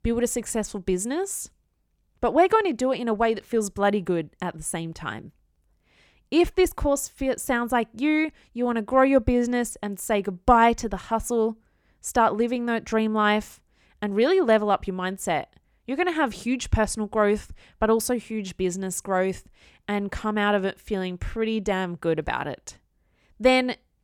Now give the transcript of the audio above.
build a successful business, but we're going to do it in a way that feels bloody good at the same time. If this course sounds like you, you want to grow your business and say goodbye to the hustle, start living that dream life, and really level up your mindset, you're going to have huge personal growth, but also huge business growth, and come out of it feeling pretty damn good about it. Then